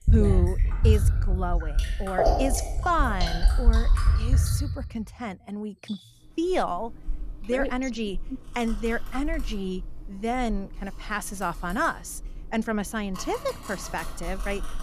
who yes. is glowing or is fun or is super content. And we can feel their right. energy and their energy then kind of passes off on us. And from a scientific perspective, right?